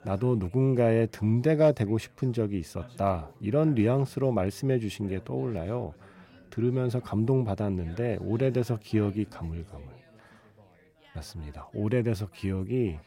나도 누군가의 등대가 되고 싶은 적이 있었다. 이런 뉘앙스로 말씀해 주신 게 떠올라요. 들으면서 감동 받았는데 오래돼서 기억이 가물가물. 맞습니다. 오래돼서 기억이